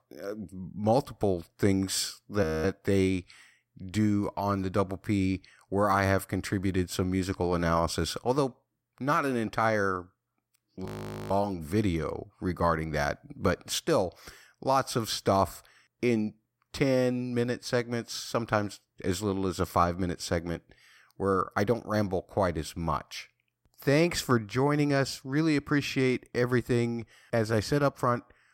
uh, multiple things that they do on the double P where I have contributed some musical analysis, although not an entire. Long video regarding that, but still lots of stuff in 10 minute segments, sometimes as little as a five minute segment where I don't ramble quite as much. Thanks for joining us, really appreciate everything. As I said up front,